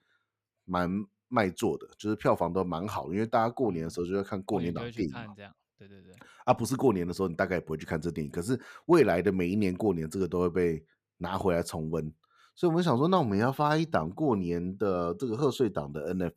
蛮。卖座的，就是票房都蛮好的，因为大家过年的时候就要看过年档电影，这样，对对对，啊，不是过年的时候，你大概也不会去看这电影，可是未来的每一年过年，这个都会被拿回来重温，所以我们想说，那我们要发一档过年的这个贺岁档的